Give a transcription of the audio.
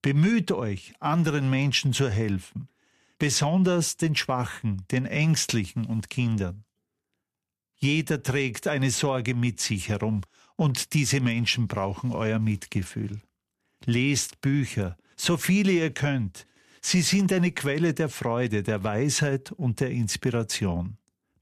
Bemüht euch, anderen Menschen zu helfen, besonders den Schwachen, den Ängstlichen und Kindern. Jeder trägt eine Sorge mit sich herum und diese Menschen brauchen euer Mitgefühl. Lest Bücher, so viele ihr könnt. Sie sind eine Quelle der Freude, der Weisheit und der Inspiration.